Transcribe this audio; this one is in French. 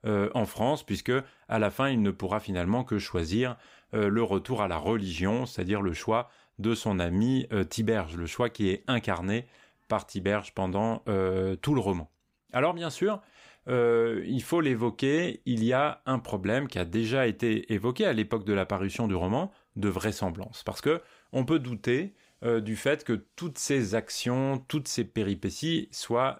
en France, puisque à la fin, il ne pourra finalement que choisir le retour à la religion, c'est-à-dire le choix de son ami Tiberge, le choix qui est incarné partie berge pendant euh, tout le roman. Alors bien sûr, euh, il faut l'évoquer, il y a un problème qui a déjà été évoqué à l'époque de l'apparition du roman, de vraisemblance, parce qu'on peut douter euh, du fait que toutes ces actions, toutes ces péripéties soient